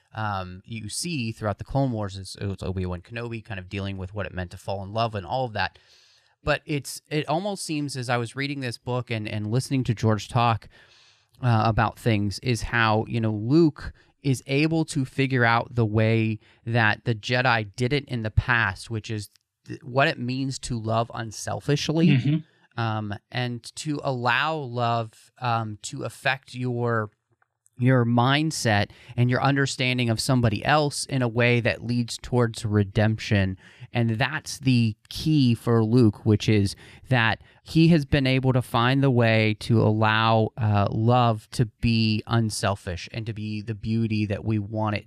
Um, you see, throughout the Clone Wars, it's Obi Wan Kenobi kind of dealing with what it meant to fall in love and all of that. But it's it almost seems as I was reading this book and and listening to George talk uh, about things is how you know Luke is able to figure out the way that the Jedi did it in the past, which is th- what it means to love unselfishly mm-hmm. um, and to allow love um, to affect your. Your mindset and your understanding of somebody else in a way that leads towards redemption. And that's the key for Luke, which is that he has been able to find the way to allow uh, love to be unselfish and to be the beauty that we want it